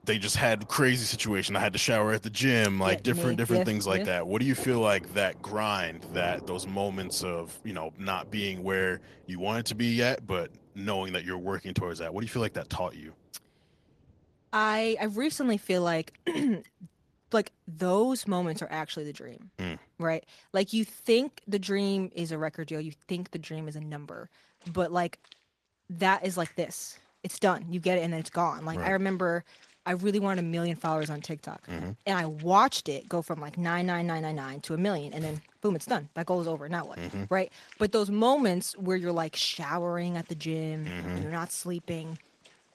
they just had crazy situation i had to shower at the gym like yeah, different me. different yeah. things yeah. like yeah. that what do you feel like that grind that those moments of you know not being where you wanted to be yet but knowing that you're working towards that what do you feel like that taught you I I recently feel like like those moments are actually the dream, Mm. right? Like you think the dream is a record deal, you think the dream is a number, but like that is like this. It's done. You get it, and then it's gone. Like I remember, I really wanted a million followers on TikTok, Mm -hmm. and I watched it go from like nine nine nine nine nine to a million, and then boom, it's done. That goal is over. Not Mm what, right? But those moments where you're like showering at the gym, Mm -hmm. you're not sleeping